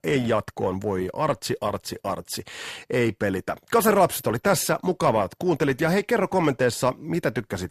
ei jatkoon, voi artsi, artsi, artsi, ei pelitä. Kasarilapset oli tässä, mukavaa, kuuntelit. Ja hei, kerro kommenteissa, mitä